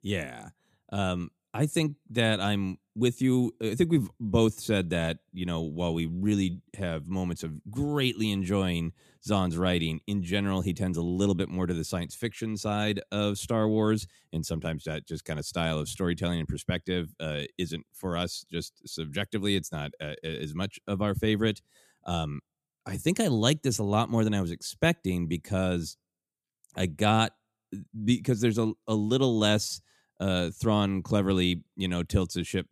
yeah. Um i think that i'm with you i think we've both said that you know while we really have moments of greatly enjoying Zahn's writing in general he tends a little bit more to the science fiction side of star wars and sometimes that just kind of style of storytelling and perspective uh, isn't for us just subjectively it's not uh, as much of our favorite um i think i like this a lot more than i was expecting because i got because there's a, a little less uh, Thrawn cleverly, you know, tilts his ship